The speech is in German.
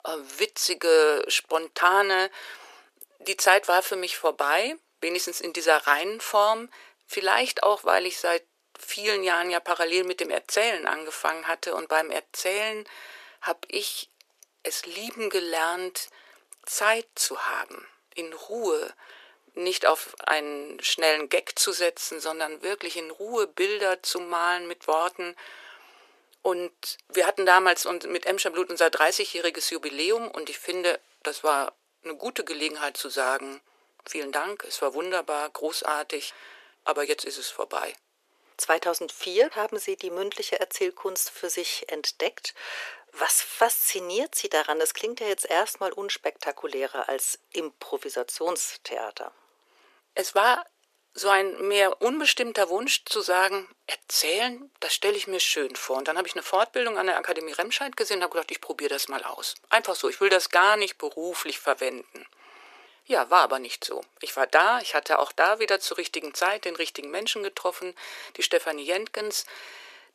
äh, witzige, spontane, die Zeit war für mich vorbei, wenigstens in dieser reinen Form. Vielleicht auch, weil ich seit vielen Jahren ja parallel mit dem Erzählen angefangen hatte. Und beim Erzählen habe ich es lieben gelernt, Zeit zu haben, in Ruhe, nicht auf einen schnellen Gag zu setzen, sondern wirklich in Ruhe Bilder zu malen mit Worten. Und wir hatten damals mit Emscherblut unser 30-jähriges Jubiläum. Und ich finde, das war eine gute Gelegenheit zu sagen, vielen Dank, es war wunderbar, großartig, aber jetzt ist es vorbei. 2004 haben Sie die mündliche Erzählkunst für sich entdeckt. Was fasziniert Sie daran? Das klingt ja jetzt erstmal unspektakulärer als Improvisationstheater. Es war so ein mehr unbestimmter Wunsch zu sagen, erzählen, das stelle ich mir schön vor. Und dann habe ich eine Fortbildung an der Akademie Remscheid gesehen und habe gedacht, ich probiere das mal aus. Einfach so. Ich will das gar nicht beruflich verwenden. Ja, war aber nicht so. Ich war da. Ich hatte auch da wieder zur richtigen Zeit den richtigen Menschen getroffen. Die Stefanie Jentgens,